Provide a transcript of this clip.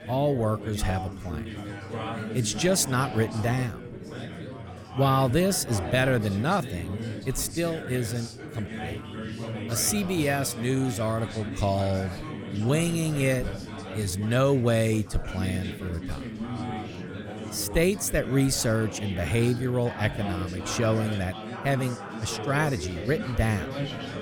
all workers have a plan. It's just not written down. While this is better than nothing, it still isn't complete. Right. A CBS News article called Winging It is No Way to Plan for Retirement states that research in behavioral economics showing that having a strategy written down